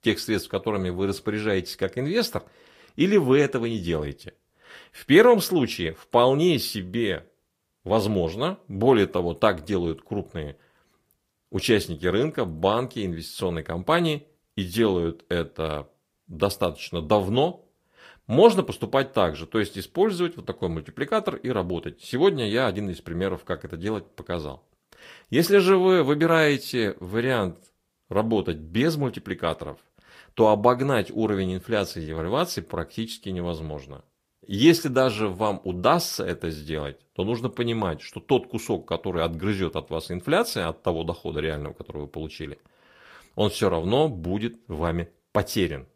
тех средств, которыми вы распоряжаетесь как инвестор, или вы этого не делаете. В первом случае вполне себе возможно, более того так делают крупные участники рынка, банки, инвестиционные компании и делают это достаточно давно, можно поступать так же, то есть использовать вот такой мультипликатор и работать. Сегодня я один из примеров, как это делать, показал. Если же вы выбираете вариант работать без мультипликаторов, то обогнать уровень инфляции и девальвации практически невозможно. Если даже вам удастся это сделать, то нужно понимать, что тот кусок, который отгрызет от вас инфляция, от того дохода реального, который вы получили, он все равно будет вами потерян.